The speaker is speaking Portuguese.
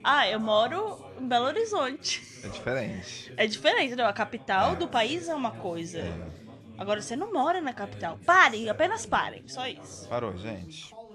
ah, eu moro em Belo Horizonte. É diferente. é diferente, entendeu? A capital é. do país é uma coisa. É. Agora, você não mora na capital. Parem, apenas parem. Só isso. Parou, gente.